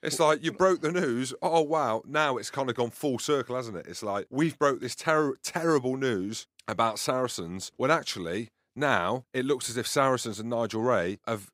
It's well, like, you broke the news, oh, wow, now it's kind of gone full circle, hasn't it? It's like, we've broke this ter- terrible news about Saracens, when actually, now, it looks as if Saracens and Nigel Ray have